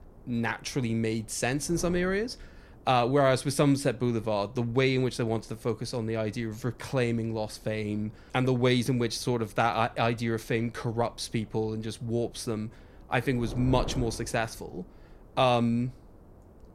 naturally made sense in some areas uh whereas with Sunset Boulevard the way in which they wanted to focus on the idea of reclaiming lost fame and the ways in which sort of that idea of fame corrupts people and just warps them i think was much more successful um